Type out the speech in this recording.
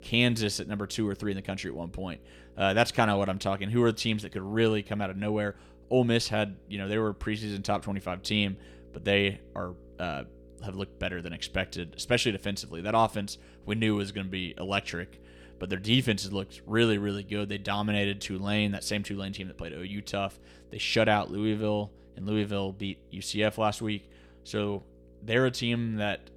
Kansas at number two or three in the country at one point. Uh, that's kind of what I'm talking. Who are the teams that could really come out of nowhere? Ole Miss had, you know, they were a preseason top twenty-five team, but they are uh, have looked better than expected, especially defensively. That offense we knew was going to be electric, but their defense has looked really, really good. They dominated Tulane, that same Tulane team that played OU tough. They shut out Louisville, and Louisville beat UCF last week. So. They're a team that